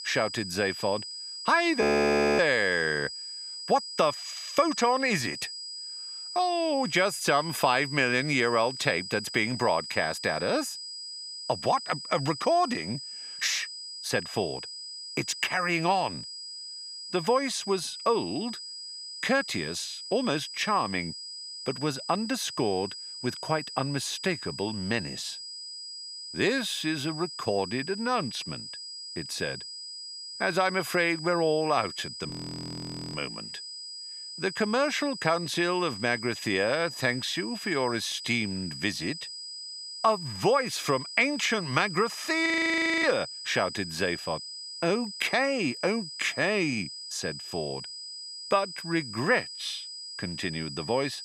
shouted zaphod hi there what the photon is it oh just some five million year old tape that's being broadcast at us. a what a, a recording sh said ford it's carrying on the voice was old courteous almost charming but was underscored with quite unmistakable menace this is a recorded announcement it said, "'as I'm afraid we're all out at the moment. The Commercial Council of Magrathea thanks you for your esteemed visit.' "'A voice from ancient Magrathea!' shouted Zaphon. "'Okay, okay,' said Ford. "'But regrets,' continued the voice,